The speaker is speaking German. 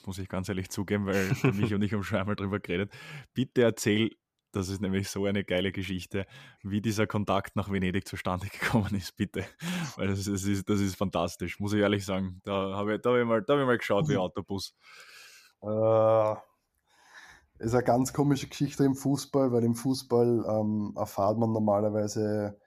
muss ich ganz ehrlich zugeben, weil mich und ich haben schon einmal drüber geredet. Bitte erzähl, das ist nämlich so eine geile Geschichte, wie dieser Kontakt nach Venedig zustande gekommen ist, bitte. Weil das, das, ist, das ist fantastisch, muss ich ehrlich sagen. Da habe ich, hab ich, hab ich mal geschaut wie Autobus. Äh, ist eine ganz komische Geschichte im Fußball, weil im Fußball ähm, erfahrt man normalerweise